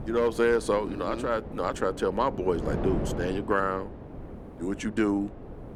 You know what I'm saying? So, mm-hmm. you know, I try, you know, I try to tell my boys, like, dude, stand your ground, do what you do,